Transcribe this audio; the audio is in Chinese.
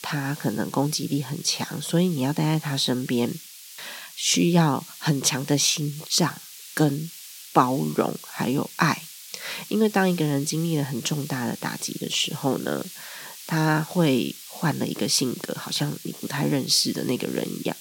他可能攻击力很强，所以你要待在他身边，需要很强的心脏、跟包容，还有爱。因为当一个人经历了很重大的打击的时候呢，他会。换了一个性格，好像你不太认识的那个人一